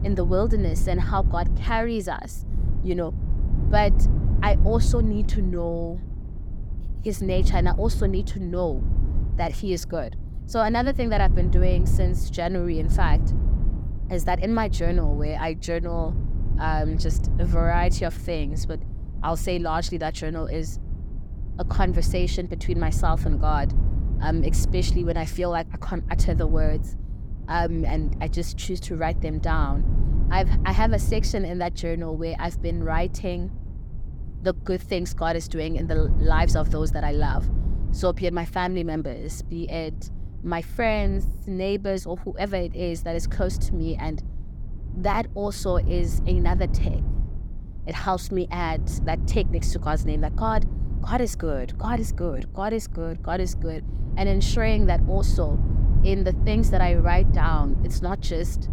in the wilderness and how God carries us, you know, but I also need to know his nature and I also need to know that he is good. So another thing that I've been doing since January, in fact, is that in my journal where I journal um just a variety of things, but I'll say largely that journal is a conversation between myself and God. Um especially when I feel like I can't utter the words um, and I just choose to write them down. I've I have a section in that journal where I've been writing the good things God is doing in the lives of those that I love. So be it my family members, be it my friends, neighbors, or whoever it is that is close to me. And that also is another tick. It helps me add that tick next to God's name. That God, God is good. God is good. God is good. God is good. God is good and ensuring that also. In the things that I write down, it's not just